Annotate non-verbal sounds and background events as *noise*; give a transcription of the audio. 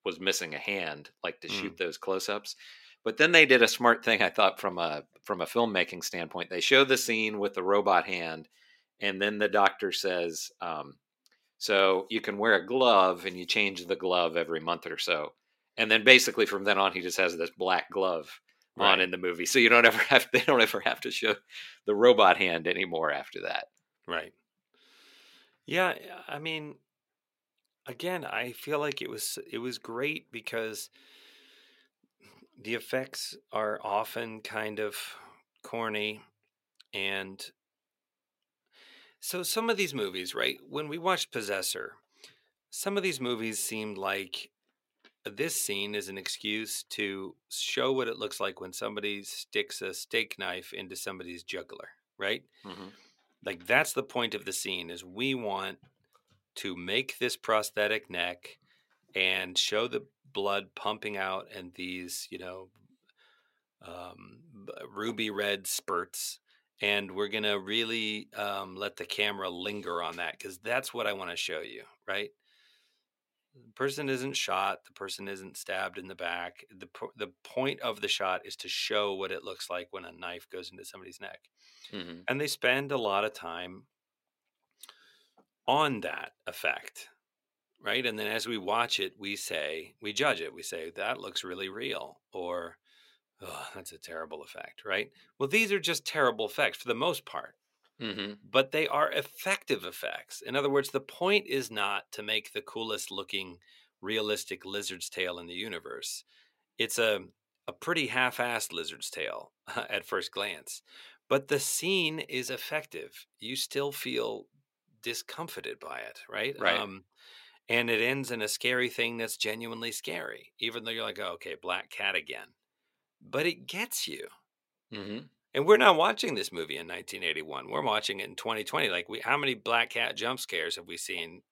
was missing a hand, like to shoot mm. those close-ups. But then they did a smart thing, I thought, from a from a filmmaking standpoint. They show the scene with the robot hand, and then the doctor says, um, "So you can wear a glove, and you change the glove every month or so, and then basically from then on, he just has this black glove on right. in the movie. So you don't ever have to, they don't ever have to show the robot hand anymore after that, right?" Yeah, I mean, again, I feel like it was it was great because the effects are often kind of corny. And so, some of these movies, right? When we watched Possessor, some of these movies seemed like this scene is an excuse to show what it looks like when somebody sticks a steak knife into somebody's juggler, right? Mm hmm like that's the point of the scene is we want to make this prosthetic neck and show the blood pumping out and these you know um, ruby red spurts and we're gonna really um, let the camera linger on that because that's what i want to show you right the person isn't shot the person isn't stabbed in the back the the point of the shot is to show what it looks like when a knife goes into somebody's neck Mm-hmm. And they spend a lot of time on that effect, right? And then as we watch it, we say we judge it. We say that looks really real, or oh, that's a terrible effect, right? Well, these are just terrible effects for the most part, mm-hmm. but they are effective effects. In other words, the point is not to make the coolest looking realistic lizard's tail in the universe. It's a a pretty half assed lizard's tail *laughs* at first glance but the scene is effective you still feel discomfited by it right, right. Um, and it ends in a scary thing that's genuinely scary even though you're like oh, okay black cat again but it gets you mm-hmm. and we're not watching this movie in 1981 we're watching it in 2020 like we how many black cat jump scares have we seen